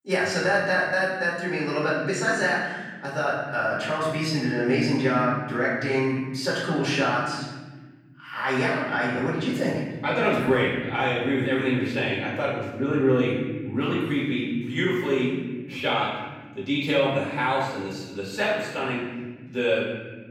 yeah, so that that that that threw me a little bit. Besides that, I thought uh, Charles Beeson did an amazing job directing. Such cool shots. Uh, yeah, I, what did you think? I thought it was great. I agree with everything you're saying. I thought it was really, really, really creepy. Beautifully shot. The detail of the house and the the set was stunning. The